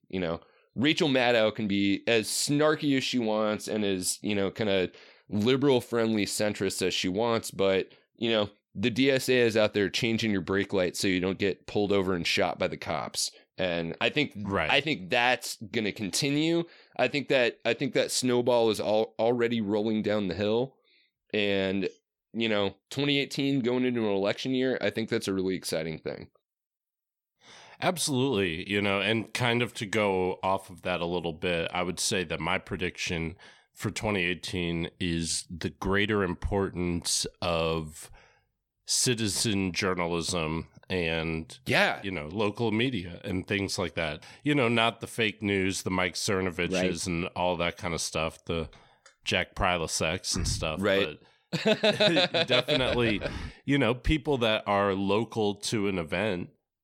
You know, Rachel Maddow can be as snarky as she wants and as, you know, kind of liberal friendly centrist as she wants. But, you know, the DSA is out there changing your brake lights so you don't get pulled over and shot by the cops. And I think right. I think that's gonna continue. I think that I think that snowball is all already rolling down the hill. And, you know, twenty eighteen going into an election year, I think that's a really exciting thing. Absolutely. You know, and kind of to go off of that a little bit, I would say that my prediction for twenty eighteen is the greater importance of Citizen journalism and yeah, you know local media and things like that. You know, not the fake news, the Mike Cernoviches right. and all that kind of stuff, the Jack Priloseks and stuff. Right, but definitely, you know, people that are local to an event